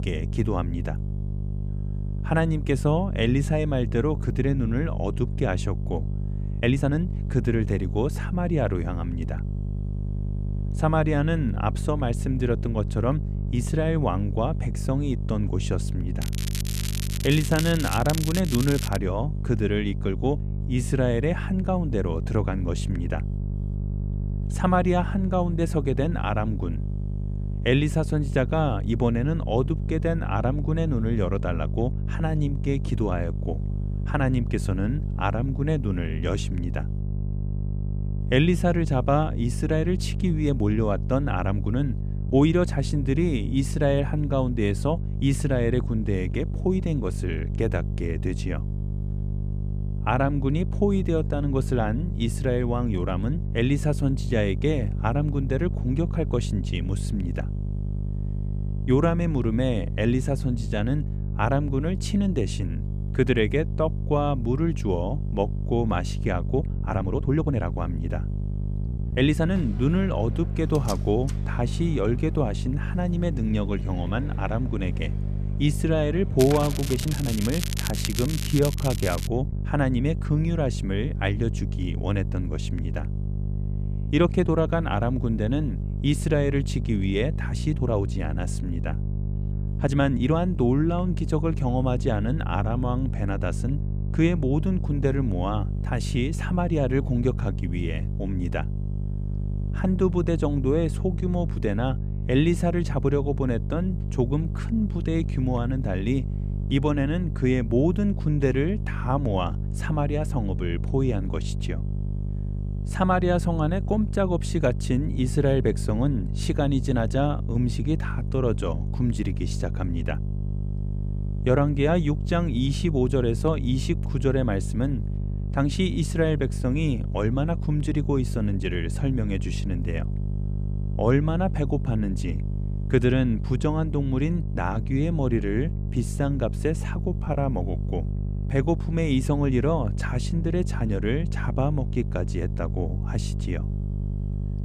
기도합니다. 하나님께서 엘리사의 말대로 그들의 눈을 어둡게 하셨고 엘리사는 그들을 데리고 사마리아로 향합니다. 사마리아는 앞서 말씀드렸던 것처럼 이스라엘 왕과 백성이 있던 곳이었습니다. 엘리사는 아람군의 눈을 가려 그들을 이끌고 이스라엘의 한가운데로 들어간 것입니다. 사마리아 한가운데 서게 된 아람군. 엘리사 선지자가 이번에는 어둡게 된 아람군의 눈을 열어달라고 하나님께 기도하였고 하나님께서는 아람군의 눈을 여십니다. 엘리사를 잡아 이스라엘을 치기 위해 몰려왔던 아람군은 오히려 자신들이 이스라엘 한가운데에서 이스라엘의 군대에게 포위된 것을 깨닫게 되지요. 아람군이 포위되었다는 것을 안 이스라엘 왕 요람은 엘리사 선지자에게 아람군대를 공격할 것인지 묻습니다. 요람의 물음에 엘리사 선지자는 아람군을 치는 대신 그들에게 떡과 물을 주어 먹고 마시게 하고 아람으로 돌려보내라고 합니다. 엘리사는 눈을 어둡게도 하고 다시 열게도 하신 하나님의 능력을 경험한 아람군에게 이스라엘을 보호하고 계신 하나님을 다시금 기억하게 하고 하나님의 극율하심을 알려주기 원했던 것입니다. 이렇게 돌아간 아람 군대는 이스라엘을 치기 위해 다시 돌아오지 않았습니다. 하지만 이러한 놀라운 기적을 경험하지 않은 아람왕 베나닷은 그의 모든 군대를 모아 다시 사마리아를 공격하기 위해 옵니다. 한두 부대 정도의 소규모 부대나 엘리사를 잡으려고 보냈던 조금 큰 부대의 규모와는 달리 이번에는 그의 모든 군대를 다 모아 사마리아 성읍을 포위한 것이지요. 사마리아 성안에 꼼짝없이 갇힌 이스라엘 백성은 시간이 지나자 음식이 다 떨어져 굶지리기 시작합니다. 11개야 6장 25절에서 29절의 말씀은 당시 이스라엘 백성이 얼마나 굶주리고 있었는지를 설명해 주시는데요. 얼마나 배고팠는지 그들은 부정한 동물인 나귀의 머리를 비싼 값에 사고 팔아 먹었고 배고픔의 이성을 잃어 자신들의 자녀를 잡아 먹기까지 했다고 하시지요.